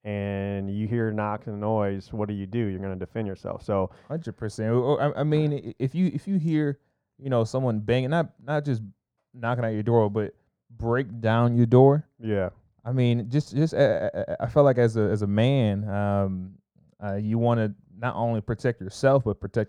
and you hear knocks and noise, what do you do? You're going to defend yourself. So, 100%. I, I mean, if you if you hear, you know, someone banging, not not just knocking at your door, but break down your door. Yeah. I mean, just, just I, I, I felt like as a, as a man, um, uh, you want to, not only protect yourself, but